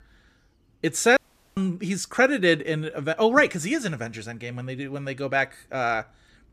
It says on, he's credited in, oh, right, because he is in Avengers Endgame when they do, when they go back, uh,